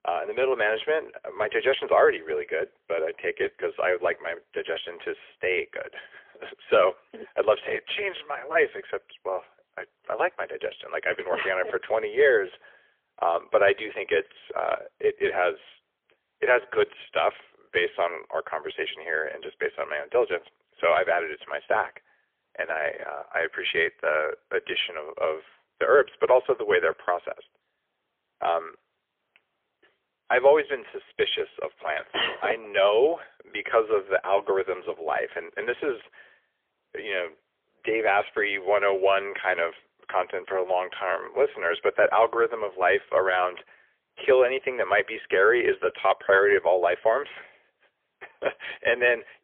Uh, in the middle of management, my digestion's already really good, but I take it because I would like my digestion to stay good. so I'd love to say it changed my life except, well, I, I like my digestion. Like I've been working on it for 20 years, um, but I do think it's uh, it, it has it has good stuff based on our conversation here and just based on my own diligence. So I've added it to my stack and I, uh, I appreciate the addition of, of the herbs but also the way they're processed um, i've always been suspicious of plants i know because of the algorithms of life and, and this is you know dave asprey 101 kind of content for long-term listeners but that algorithm of life around kill anything that might be scary is the top priority of all life forms and then